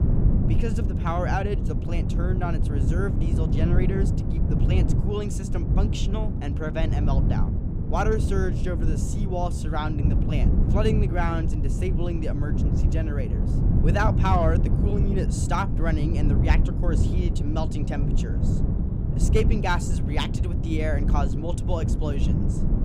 Because of the power outage, the plant turned on its reserve diesel generators to keep the plant's cooling system functional and prevent a meltdown. Water surged over the seawall surrounding the plant, flooding the grounds and disabling the emergency generators. Without power, the cooling units stopped running and the reactor cores heated to melting temperatures. Escaping gases reacted with the air and caused multiple explosions.